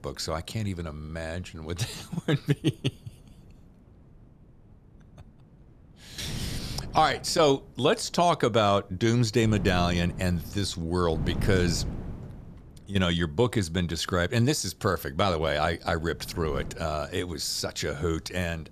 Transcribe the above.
so i can't even imagine what that would be All right, so let's talk about Doomsday Medallion and this world because, you know, your book has been described, and this is perfect. By the way, I, I ripped through it. Uh, it was such a hoot. And